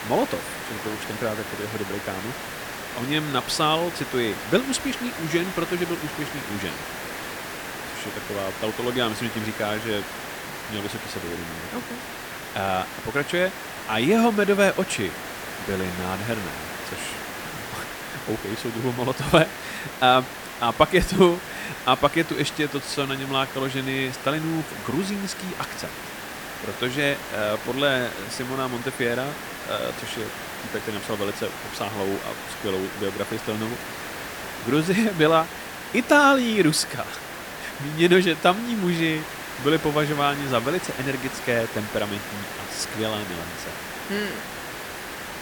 Uh, Molotov, což byl už tenkrát jako jeho dobrý kámoš, o něm napsal, cituji, byl úspěšný u žen, protože byl úspěšný u žen. Což je taková tautologie, myslím, že tím říká, že měl vysoký sebevědomí. Jako. Okay. Uh, a pokračuje. A jeho medové oči byly nádherné, což OK, jsou druhomolotové. A, a, a pak je tu ještě to, co na něm lákalo ženy Stalinův, gruzínský akcent. Protože uh, podle Simona Montefiera, uh, což je týpek, který napsal velice obsáhlou a skvělou biografii Stalinovu, Gruzie byla Itálií ruska. Míněno, že tamní muži byli považováni za velice energické, temperamentní a skvělé milence. Hmm.